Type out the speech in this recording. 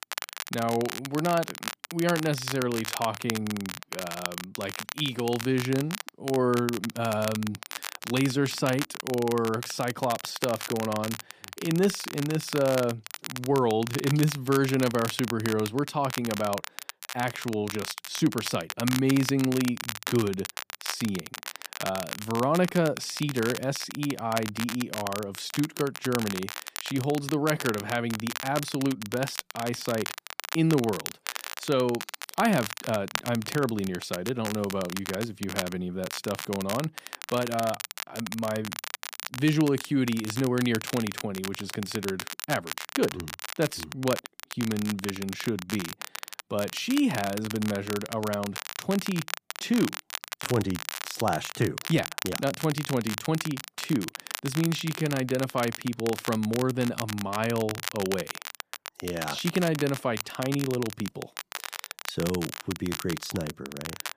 now we're not we aren't necessarily talking um, like eagle vision or um, laser sight or cyclops stuff going on in this in this uh, world in this version of our superheroes we're talking about Actual, just super sight, amazingly good seeing. Uh, Veronica Seder, S E I D E R, of Stuttgart, Germany, she holds the record of having the absolute best eyesight in the world. So I have, uh, I'm terribly nearsighted. I don't know about you guys if you have any of that stuff going on, but uh, my visual acuity is nowhere near 20 20, which is considered average. Good. Mm, That's mm. what human vision should be. But she has been measured around 22. 20 slash 2. Yeah. yeah. Not 2020. 22. This means she can identify people from more than a mile away. Yeah. She can identify tiny little people. So, would be a great sniper, right?